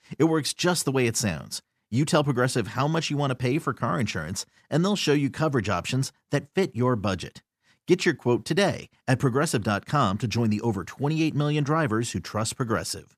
It works just the way it sounds. You tell Progressive how much you want to pay for car insurance, and they'll show you coverage options that fit your budget. Get your quote today at progressive.com to join the over 28 million drivers who trust Progressive.